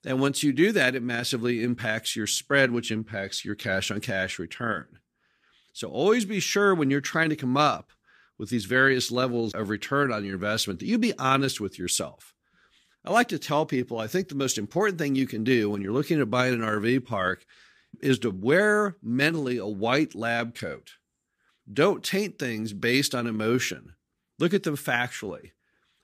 And once you do that, it massively impacts your spread, which impacts your cash on cash return. So, always be sure when you're trying to come up with these various levels of return on your investment that you be honest with yourself. I like to tell people, I think the most important thing you can do when you're looking to buy an RV park is to wear mentally a white lab coat. Don't taint things based on emotion. Look at them factually.